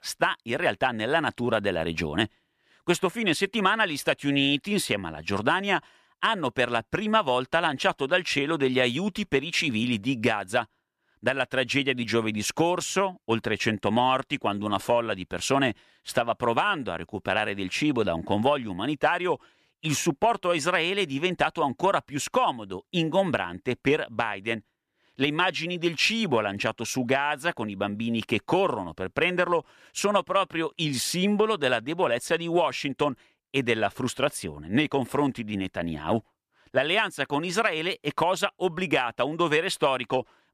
sta in realtà nella natura della regione. Questo fine settimana gli Stati Uniti insieme alla Giordania hanno per la prima volta lanciato dal cielo degli aiuti per i civili di Gaza. Dalla tragedia di giovedì scorso, oltre 100 morti, quando una folla di persone stava provando a recuperare del cibo da un convoglio umanitario, il supporto a Israele è diventato ancora più scomodo, ingombrante per Biden. Le immagini del cibo lanciato su Gaza con i bambini che corrono per prenderlo sono proprio il simbolo della debolezza di Washington e della frustrazione nei confronti di Netanyahu. L'alleanza con Israele è cosa obbligata, un dovere storico,